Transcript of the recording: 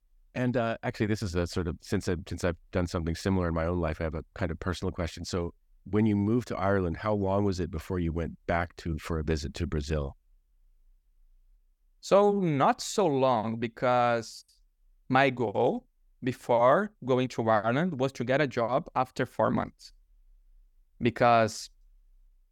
And uh, actually, this is a sort of since I, since I've done something similar in my own life, I have a kind of personal question. So. When you moved to Ireland, how long was it before you went back to for a visit to Brazil? So not so long because my goal before going to Ireland was to get a job after 4 months because